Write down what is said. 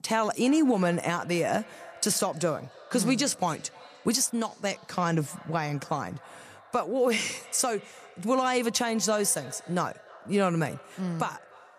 tell any woman out there to stop doing because mm. we just won't we're just not that kind of way inclined but what we, so will i ever change those things no you know what i mean mm. but